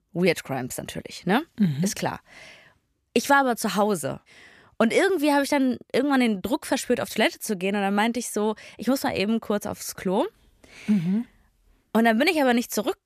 Weird Crimes natürlich, ne? Mhm. Ist klar. Ich war aber zu Hause. Und irgendwie habe ich dann irgendwann den Druck verspürt, auf die Toilette zu gehen. Und dann meinte ich so, ich muss mal eben kurz aufs Klo. Mhm. Und dann bin ich aber nicht